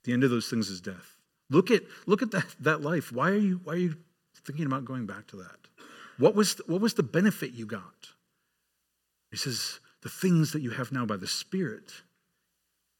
The end of those things is death look at look at that that life why are you why are you thinking about going back to that what was the, what was the benefit you got he says the things that you have now by the Spirit